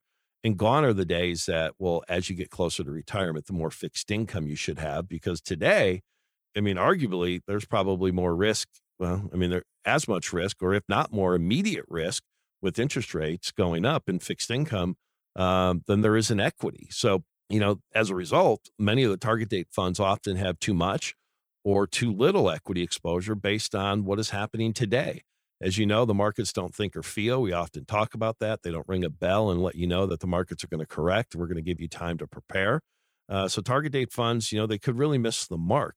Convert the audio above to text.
And gone are the days that well, as you get closer to retirement, the more fixed income you should have because today, I mean, arguably there's probably more risk. Well, I mean, there as much risk, or if not more immediate risk with interest rates going up in fixed income um, than there is in equity. So. You know, as a result, many of the target date funds often have too much or too little equity exposure based on what is happening today. As you know, the markets don't think or feel. We often talk about that. They don't ring a bell and let you know that the markets are going to correct. We're going to give you time to prepare. Uh, so, target date funds, you know, they could really miss the